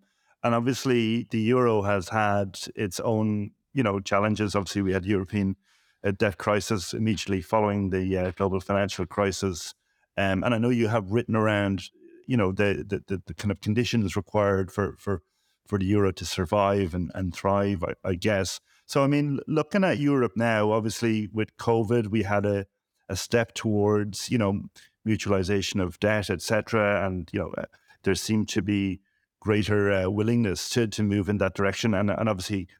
and obviously the euro has had its own you know challenges. Obviously, we had European uh, debt crisis immediately following the uh, global financial crisis, um, and I know you have written around you know the the, the the kind of conditions required for for for the euro to survive and, and thrive. I, I guess so. I mean, looking at Europe now, obviously with COVID, we had a a step towards you know mutualization of debt etc and you know uh, there seemed to be greater uh, willingness to to move in that direction and and obviously